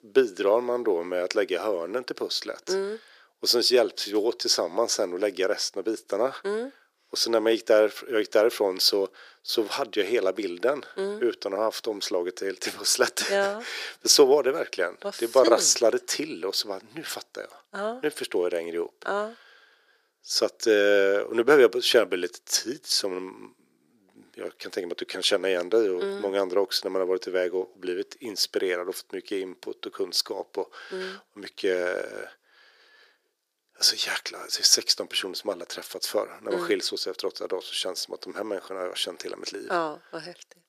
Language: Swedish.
bidrar man då med att lägga hörnen till pusslet. Mm. Och sen hjälpte jag tillsammans sen och lägga resten av bitarna. Mm. Och så när jag gick därifrån, jag gick därifrån så, så hade jag hela bilden mm. utan att ha haft omslaget helt i pusslet. så var det verkligen. Vad det fin. bara rasslade till och så var nu fattar jag. Uh-huh. Nu förstår jag det ängre ihop. Uh-huh. Så att, och nu behöver jag köra mig lite tid som jag kan tänka mig att du kan känna igen dig och uh-huh. många andra också när man har varit iväg och blivit inspirerad och fått mycket input och kunskap och, uh-huh. och mycket Alltså jäklar, det alltså, är 16 personer som alla träffats för. När man skiljer sig efter åtta dagar så känns det som att de här människorna jag har jag känt hela mitt liv. Ja, vad häftigt.